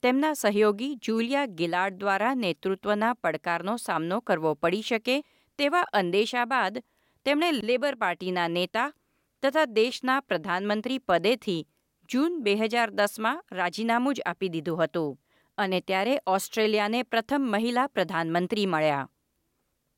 તેમના સહયોગી જુલિયા ગિલાર્ડ દ્વારા નેતૃત્વના પડકારનો સામનો કરવો પડી શકે તેવા અંદેશા બાદ તેમણે લેબર પાર્ટીના નેતા તથા દેશના પ્રધાનમંત્રી પદેથી જૂન બે હજાર દસમાં માં રાજીનામું જ આપી દીધું હતું અને ત્યારે ઓસ્ટ્રેલિયાને પ્રથમ મહિલા પ્રધાનમંત્રી